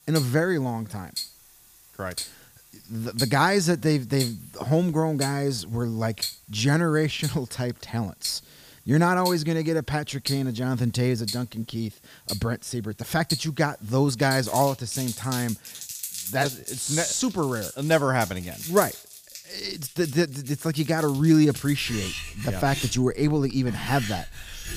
in a very long time right the, the guys that they've they've homegrown guys were like generational type talents you're not always going to get a patrick kane a jonathan Taze, a duncan keith a brent Siebert. the fact that you got those guys all at the same time that's it's ne- super rare It'll never happen again right it's, the, the, the, it's like you got to really appreciate the yeah. fact that you were able to even have that